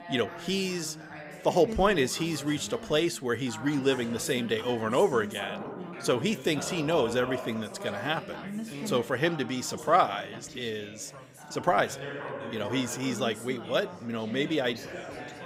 you know, he's the whole point is he's reached a place where he's reliving the same day over and over again. So he thinks he knows everything that's going to happen. Mm. So for him to be surprised is surprising. You know, he's—he's he's like, wait, what? You know, maybe